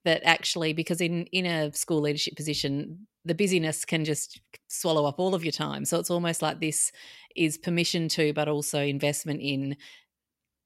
that actually because in in a school leadership position, the busyness can just swallow up all of your time, so it's almost like this is permission to but also investment in